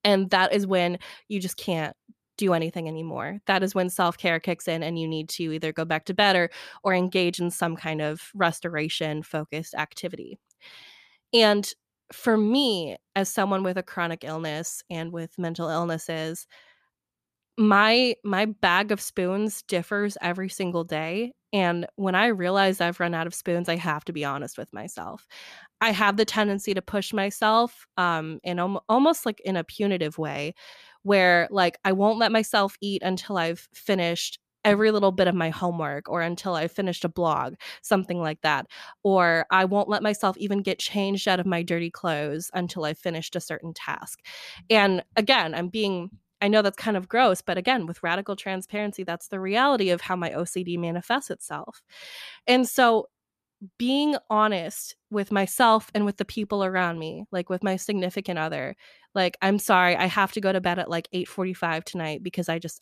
and that is when you just can't do anything anymore that is when self-care kicks in and you need to either go back to better or, or engage in some kind of restoration focused activity and for me as someone with a chronic illness and with mental illnesses my my bag of spoons differs every single day and when i realize i've run out of spoons i have to be honest with myself i have the tendency to push myself um in om- almost like in a punitive way where, like, I won't let myself eat until I've finished every little bit of my homework or until I've finished a blog, something like that. Or I won't let myself even get changed out of my dirty clothes until I've finished a certain task. And again, I'm being, I know that's kind of gross, but again, with radical transparency, that's the reality of how my OCD manifests itself. And so, being honest with myself and with the people around me like with my significant other like i'm sorry i have to go to bed at like 8:45 tonight because i just